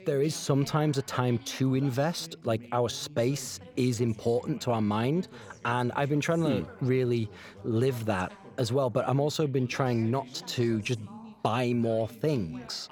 there is sometimes a time to invest like our space is important to our mind and I've been trying to mm. really live that as well but I'm also been trying not to just buy more things.